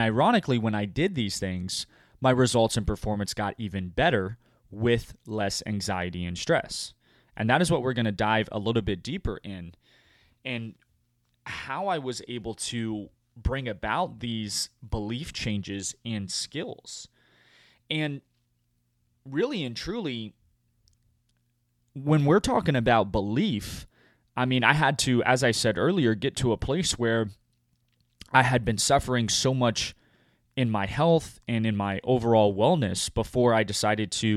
ironically, when I did these things, my results and performance got even better with less anxiety and stress. And that is what we're going to dive a little bit deeper in and how I was able to bring about these belief changes and skills. And really and truly when we're talking about belief, I mean I had to, as I said earlier, get to a place where I had been suffering so much in my health and in my overall wellness before I decided to